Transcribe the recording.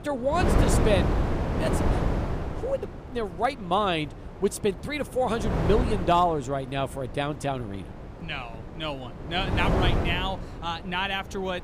wants to spend. I mean. It's, uh, who in the right mind would spend three to four hundred million dollars right now for a downtown arena? No, no one. No, not right now. Uh, not after what